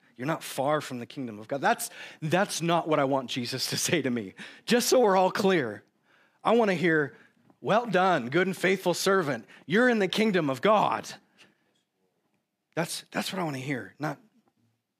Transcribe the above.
You're not far from the kingdom of God. That's, that's not what I want Jesus to say to me. Just so we're all clear. I want to hear, well done, good and faithful servant. You're in the kingdom of God. That's, that's what I want to hear. Not